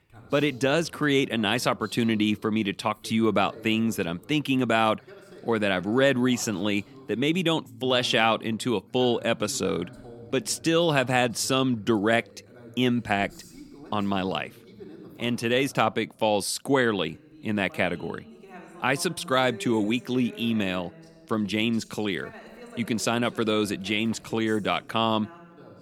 but it does create a nice opportunity for me to talk to you about things that I'm thinking about or that I've read recently that maybe don't flesh out into a full episode but still have had some direct impact on my life. And today's topic falls squarely in that category. I subscribe to a weekly email from James Clear. You can sign up for those at jamesclear.com.